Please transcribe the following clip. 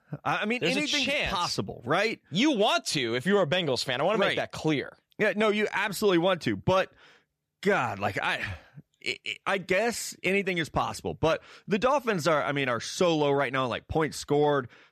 I mean anything possible, right? You want to, if you're a Bengals fan, I want to right. make that clear. Yeah, no, you absolutely want to, but God, like I. I guess anything is possible, but the Dolphins are, I mean, are so low right now, like points scored.